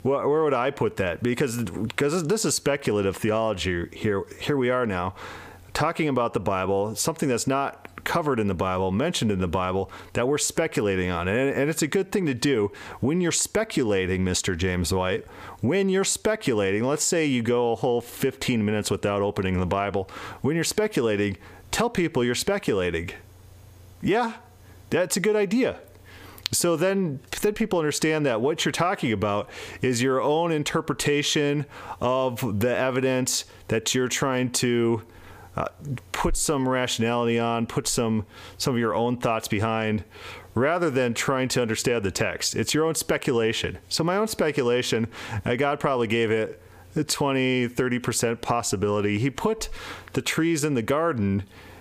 Where would I put that? Because because this is speculative theology. Here here we are now talking about the Bible. Something that's not covered in the bible mentioned in the bible that we're speculating on and, and it's a good thing to do when you're speculating mr james white when you're speculating let's say you go a whole 15 minutes without opening the bible when you're speculating tell people you're speculating yeah that's a good idea so then then people understand that what you're talking about is your own interpretation of the evidence that you're trying to Put some rationality on, put some some of your own thoughts behind, rather than trying to understand the text. It's your own speculation. So, my own speculation, God probably gave it a 20, 30% possibility. He put the trees in the garden,